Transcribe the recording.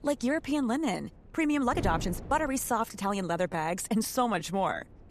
like European linen, premium luggage options, buttery soft Italian leather bags, and so much more.